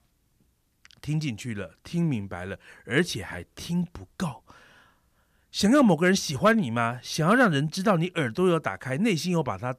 听进去了，听明白了，而且还听不够。”想要某个人喜欢你吗？想要让人知道你耳朵有打开，内心有把它